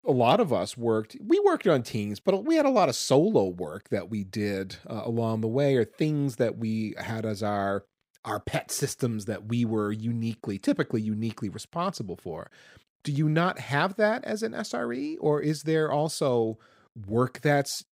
a lot of us worked we worked on teams but we had a lot of solo work that we did uh, along the way or things that we had as our our pet systems that we were uniquely typically uniquely responsible for do you not have that as an sre or is there also work that's